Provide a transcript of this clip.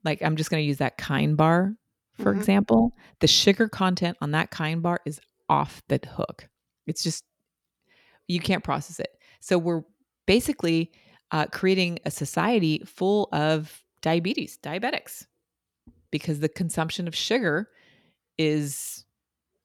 like i'm just going to use that kind bar for mm-hmm. example the sugar content on that kind bar is off the hook it's just you can't process it. So, we're basically uh, creating a society full of diabetes, diabetics, because the consumption of sugar is